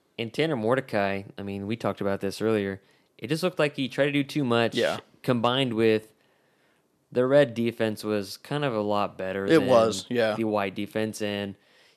and Tanner Mordecai. I mean, we talked about this earlier. It just looked like he tried to do too much. Yeah. combined with the red defense was kind of a lot better. It than was, yeah. the white defense, and